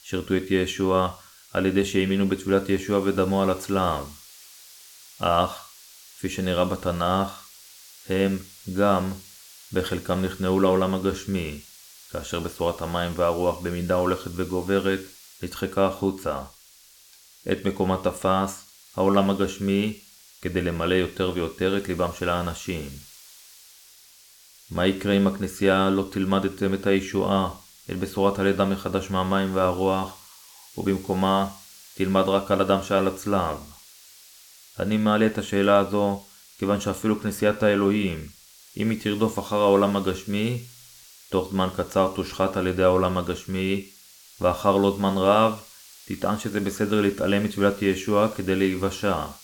שירתו את ישוע על ידי שהאמינו בתפילת ישוע ודמו על הצלב. אך, כפי שנראה בתנ״ך, הם גם בחלקם נכנעו לעולם הגשמי, כאשר בשורת המים והרוח במידה הולכת וגוברת נדחקה החוצה. את מקומה תפס העולם הגשמי כדי למלא יותר ויותר את ליבם של האנשים. מה יקרה אם הכנסייה לא תלמדתם את הישועה? אל בשורת הלידה מחדש מהמים והרוח, ובמקומה תלמד רק על אדם שעל הצלב. אני מעלה את השאלה הזו, כיוון שאפילו כנסיית האלוהים, אם היא תרדוף אחר העולם הגשמי, תוך זמן קצר תושחת על ידי העולם הגשמי, ואחר לא זמן רב, תטען שזה בסדר להתעלם מתפילת ישוע כדי להיוושע.